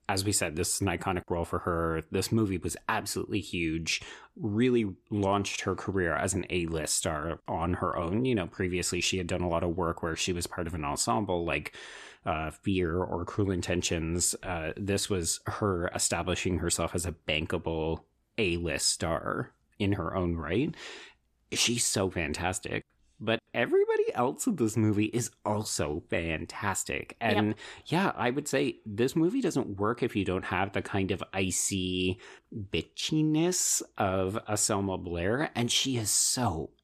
As we said, this is an iconic role for her. This movie was absolutely huge, really launched her career as an A list star on her own. You know, previously she had done a lot of work where she was part of an ensemble like uh, Fear or Cruel Intentions. Uh, this was her establishing herself as a bankable A list star in her own right. She's so fantastic. But everybody else in this movie is also fantastic. And yep. yeah, I would say this movie doesn't work if you don't have the kind of icy bitchiness of a Selma Blair. And she is so